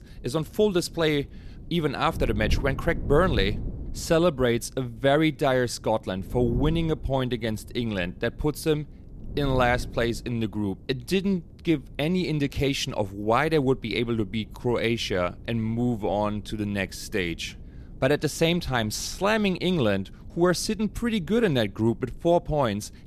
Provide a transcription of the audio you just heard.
is on full display even after the match when Craig Burnley. Celebrates a very dire Scotland for winning a point against England that puts them in last place in the group. It didn't give any indication of why they would be able to beat Croatia and move on to the next stage. But at the same time, slamming England, who are sitting pretty good in that group with four points,